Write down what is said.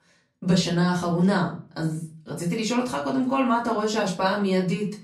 בשנה האחרונה. אז רציתי לשאול אותך קודם כל, מה אתה רואה שההשפעה המיידית